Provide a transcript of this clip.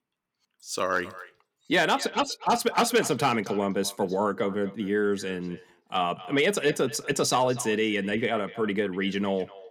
Sorry. Yeah, and I've, I've, I've, spent, I've spent some time in Columbus for work over the years, and uh, I mean it's it's a, it's a solid city, and they've got a pretty good regional.